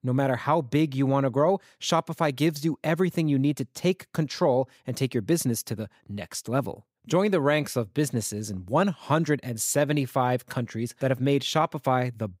No matter how big you want to grow, Shopify gives you everything you need to take control and take your business to the next level. Join the ranks of businesses in 175 countries that have made Shopify the